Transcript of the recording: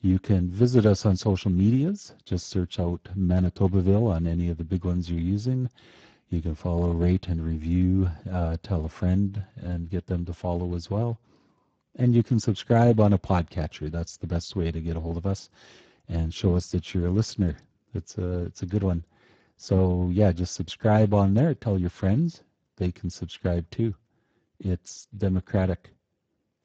You can visit us on social medias. Just search out Manitobaville on any of the big ones you're using. You can follow, rate, and review. Uh, tell a friend and get them to follow as well and you can subscribe on a podcatcher that's the best way to get a hold of us and show us that you're a listener it's a, it's a good one so yeah just subscribe on there tell your friends they can subscribe too it's democratic